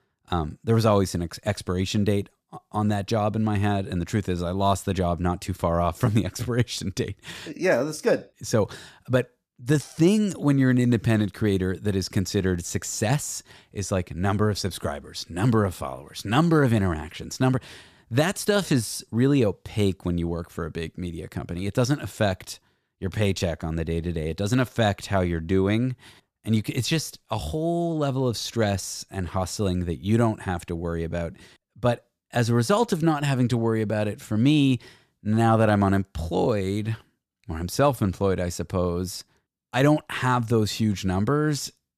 Um, there was always an ex- expiration date on that job in my head and the truth is I lost the job not too far off from the expiration date. Yeah, that's good. So, but the thing when you're an independent creator that is considered success is like number of subscribers, number of followers, number of interactions, number. That stuff is really opaque when you work for a big media company. It doesn't affect your paycheck on the day to day. It doesn't affect how you're doing and you it's just a whole level of stress and hustling that you don't have to worry about. But As a result of not having to worry about it for me, now that I'm unemployed or I'm self employed, I suppose, I don't have those huge numbers